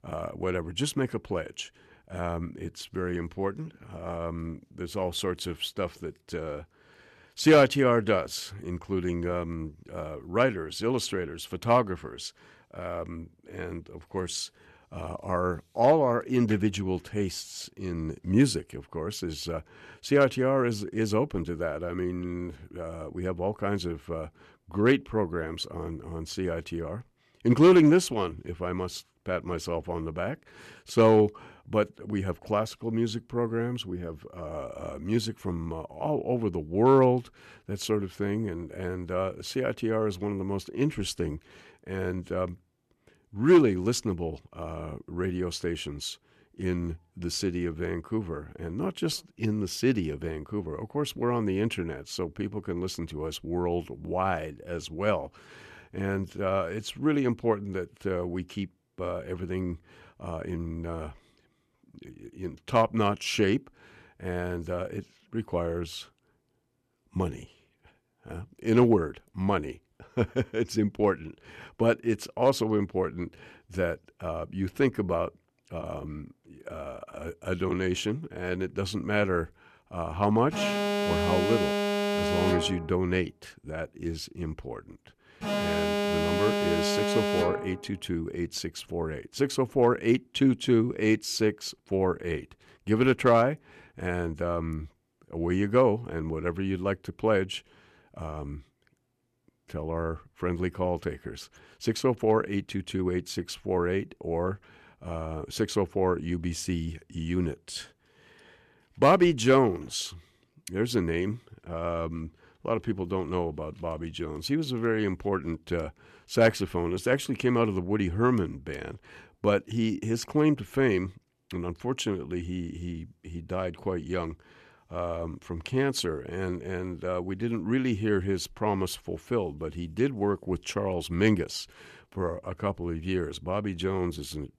whatever. Just make a pledge. Um, it's very important. Um, there's all sorts of stuff that uh, CITr does, including um, uh, writers, illustrators, photographers, um, and of course, uh, our all our individual tastes in music. Of course, is uh, CTR is is open to that. I mean, uh, we have all kinds of. Uh, Great programs on on CITR, including this one. If I must pat myself on the back, so. But we have classical music programs. We have uh, uh, music from uh, all over the world. That sort of thing. And and uh, CITR is one of the most interesting, and um, really listenable uh, radio stations. In the city of Vancouver, and not just in the city of Vancouver. Of course, we're on the internet, so people can listen to us worldwide as well. And uh, it's really important that uh, we keep uh, everything uh, in uh, in top-notch shape. And uh, it requires money. Uh, in a word, money. it's important, but it's also important that uh, you think about. Um, uh, a, a donation and it doesn't matter uh, how much or how little as long as you donate that is important and the number is 604-822-8648 604-822-8648 give it a try and um, away you go and whatever you'd like to pledge um, tell our friendly call takers 604-822-8648 or uh, 604 UBC Unit. Bobby Jones. There's a name. Um, a lot of people don't know about Bobby Jones. He was a very important uh, saxophonist. Actually, came out of the Woody Herman band. But he, his claim to fame, and unfortunately, he he he died quite young um, from cancer. And and uh, we didn't really hear his promise fulfilled. But he did work with Charles Mingus for a couple of years bobby jones is a